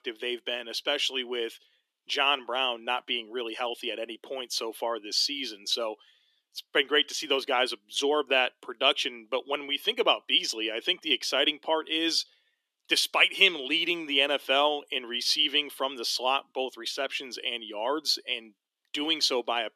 they've been, especially with. John Brown not being really healthy at any point so far this season. So it's been great to see those guys absorb that production. But when we think about Beasley, I think the exciting part is despite him leading the NFL in receiving from the slot both receptions and yards and doing so by a